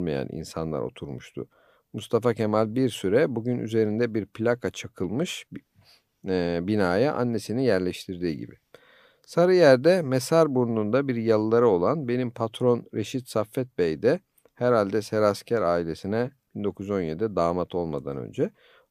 insanlar oturmuştu. Mustafa Kemal bir süre bugün üzerinde bir plaka çakılmış binaya annesini yerleştirdiği gibi. Sarı yerde mesar burnunda bir yalıları olan benim patron Reşit Saffet Bey de herhalde Serasker ailesine 1917'de damat olmadan önce